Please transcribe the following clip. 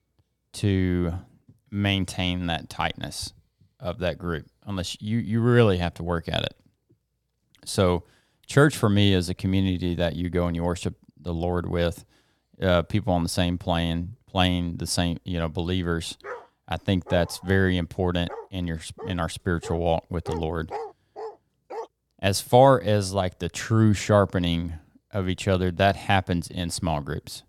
to maintain that tightness of that group unless you, you really have to work at it so church for me is a community that you go and you worship the lord with uh, people on the same plane plane the same you know believers i think that's very important in your in our spiritual walk with the lord as far as like the true sharpening of each other that happens in small groups